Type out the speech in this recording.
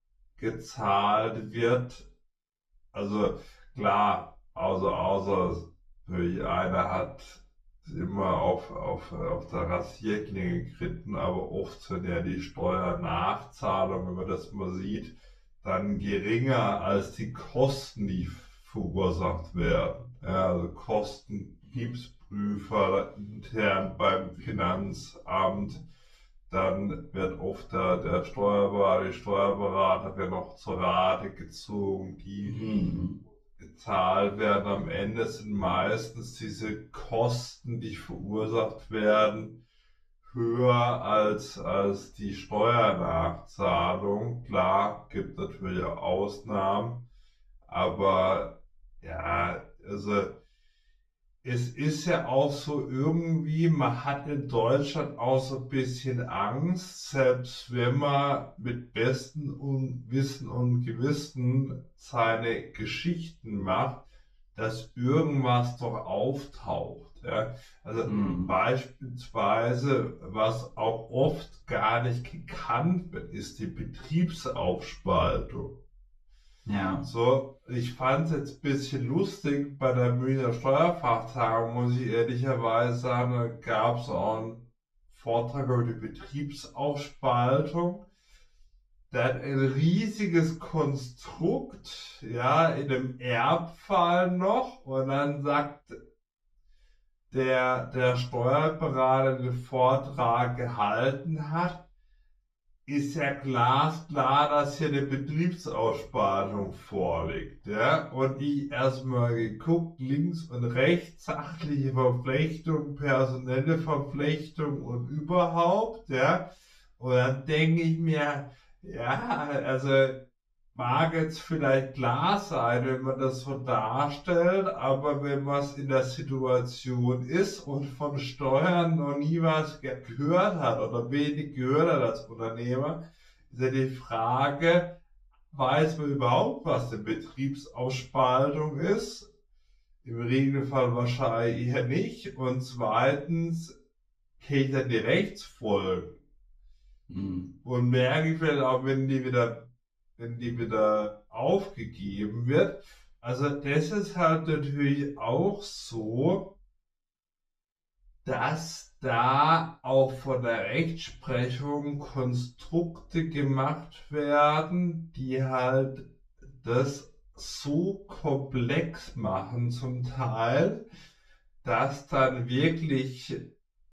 wird. Also klar, außer außer natürlich einer hat. Immer auf, auf, auf der Rasierklinge geritten, aber oft sind ja die Steuernachzahlungen, wenn man das mal sieht, dann geringer als die Kosten, die verursacht werden. Ja, also Kosten, Teamsprüfer intern beim Finanzamt, dann wird oft der, der Steuerberater, die Steuerberaterin auch zur Rate gezogen, die mhm. gezahlt werden. Am Ende sind meistens diese Kosten, die verursacht werden, höher als, als die Steuernachzahlung. Klar, gibt natürlich auch Ausnahmen, aber ja, also. Es ist ja auch so irgendwie, man hat in Deutschland auch so ein bisschen Angst, selbst wenn man mit bestem und Wissen und Gewissen seine Geschichten macht, dass irgendwas doch auftaucht. Ja? Also hm. beispielsweise, was auch oft gar nicht gekannt wird, ist die Betriebsaufspaltung. Ja. So, ich fand es jetzt ein bisschen lustig, bei der Münchner Steuerfachtagung, muss ich ehrlicherweise sagen, da gab es auch einen Vortrag über die Betriebsaufspaltung. Da hat ein riesiges Konstrukt, ja, in einem Erbfall noch, und dann sagt... Der, der Steuerberater den Vortrag gehalten hat, ist ja glasklar, dass hier eine Betriebsausspaltung vorliegt. Ja? Und ich erstmal geguckt, links und rechts, sachliche Verflechtung, personelle Verflechtung und überhaupt, ja. Und dann denke ich mir, ja, also mag jetzt vielleicht klar sein, wenn man das so darstellt, aber wenn man es in der Situation ist und von Steuern noch nie was gehört hat oder wenig gehört hat als Unternehmer, ist ja die Frage, weiß man überhaupt, was eine Betriebsausspaltung ist? Im Regelfall wahrscheinlich eher nicht. Und zweitens, kenne ich dann die Rechtsfolgen? Und merke ich vielleicht auch, wenn die, wieder, wenn die wieder aufgegeben wird. Also, das ist halt natürlich auch so, dass da auch von der Rechtsprechung Konstrukte gemacht werden, die halt das so komplex machen zum Teil, dass dann wirklich,